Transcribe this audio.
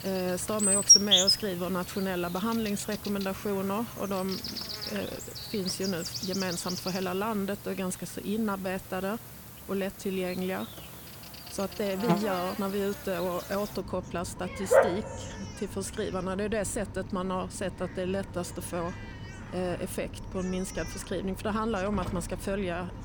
står med också med och skriver nationella behandlingsrekommendationer och de finns ju nu gemensamt för hela landet och är ganska så inarbetade och lättillgängliga. Så att det vi gör när vi är ute och återkopplar statistik till förskrivarna, det är det sättet man har sett att det är lättast att få effekt på en minskad förskrivning. För det handlar om att man ska följa